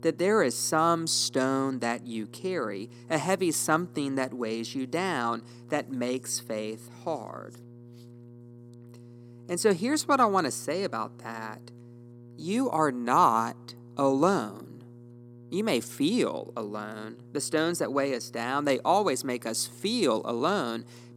that there is some stone that you carry, a heavy something that weighs you down, that makes faith hard. And so here's what I want to say about that. You are not alone. You may feel alone. The stones that weigh us down, they always make us feel alone.